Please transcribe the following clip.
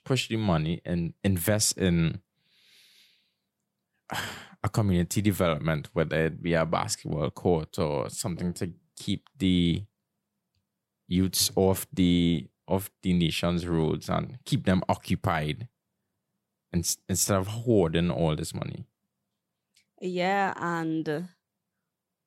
push the money and invest in a community development, whether it be a basketball court or something to keep the youths off the of the nation's roads and keep them occupied instead of hoarding all this money yeah and